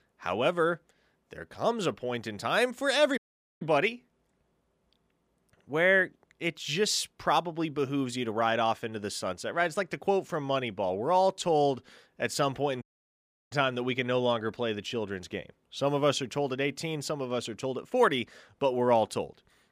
However, there comes a point in time for everybody where. It just probably behooves you to ride off into the sunset, right? It's like the quote from Moneyball We're all told at some point in time that we can no longer play the children's game. Some of us are told at 18, some of us are told at 40, but we're all told.